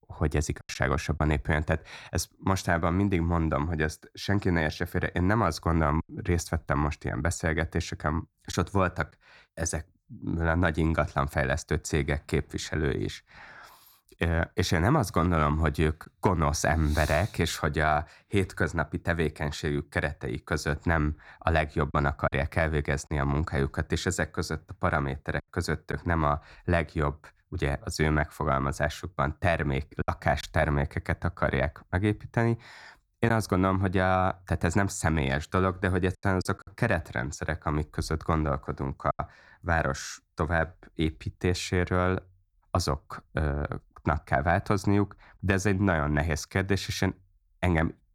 hogy ez igazságosabban épüljön. Tehát ezt mostában mindig mondom, hogy ezt senki ne érse félre. Én nem azt gondolom, részt vettem most ilyen beszélgetéseken, és ott voltak ezek a nagy ingatlanfejlesztő cégek képviselői is. És én nem azt gondolom, hogy ők gonosz emberek, és hogy a hétköznapi tevékenységük keretei között nem a legjobban akarják elvégezni a munkájukat, és ezek között a paraméterek között nem a legjobb ugye az ő megfogalmazásukban termék, lakástermékeket akarják megépíteni. Én azt gondolom, hogy a, tehát ez nem személyes dolog, de hogy egyszerűen azok a keretrendszerek, amik között gondolkodunk a város tovább építéséről, azoknak kell változniuk, de ez egy nagyon nehéz kérdés, és én engem